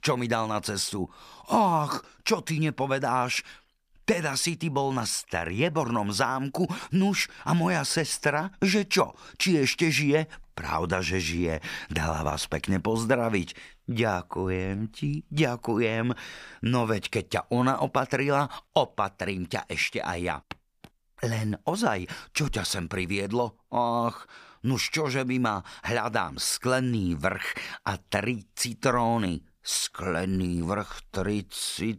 čo mi dal na cestu. Ach, čo ty nepovedáš? Teda si ty bol na striebornom zámku, nuž a moja sestra, že čo? Či ešte žije? Pravda, že žije. Dala vás pekne pozdraviť. Ďakujem ti, ďakujem. No veď, keď ťa ona opatrila, opatrím ťa ešte aj ja. Len ozaj, čo ťa sem priviedlo? Ach, nuž čože by ma hľadám sklený vrch a tri citróny. Sklený vrch, tri